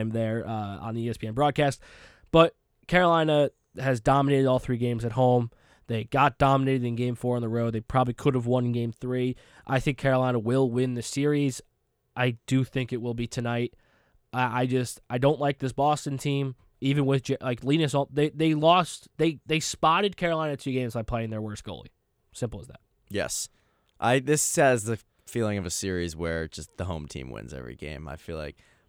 there uh, on the ESPN broadcast. But Carolina has dominated all three games at home. They got dominated in Game Four on the row. They probably could have won in Game Three. I think Carolina will win the series. I do think it will be tonight. I, I just I don't like this Boston team. Even with like Linus, they they lost. They they spotted Carolina two games by playing their worst goalie. Simple as that. Yes, I. This has the feeling of a series where just the home team wins every game. I feel like.